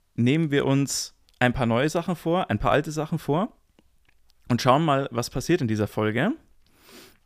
nehmen wir uns ein paar neue Sachen vor, ein paar alte Sachen vor und schauen mal, was passiert in dieser Folge.